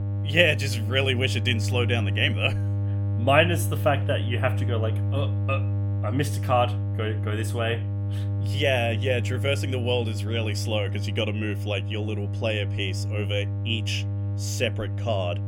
Yeah, just really wish it didn't slow down the game though. Minus the fact that you have to go like, oh, oh I missed a card. Go go this way. Yeah, yeah. Traversing the world is really slow because you got to move like your little player piece over each separate card.